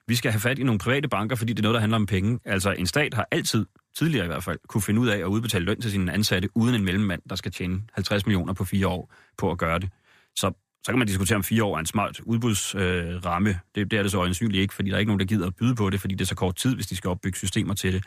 vi skal have fat i nogle private banker, fordi det er noget, der handler om penge. Altså, en stat har altid tidligere i hvert fald, kunne finde ud af at udbetale løn til sine ansatte, uden en mellemmand, der skal tjene 50 millioner på fire år på at gøre det. Så, så kan man diskutere om fire år er en smart udbudsramme. Det, det er det så øjensynligt ikke, fordi der er ikke nogen, der gider at byde på det, fordi det er så kort tid, hvis de skal opbygge systemer til det.